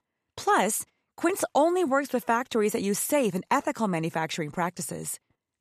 Plus, Quince only works with factories that use safe and ethical manufacturing practices.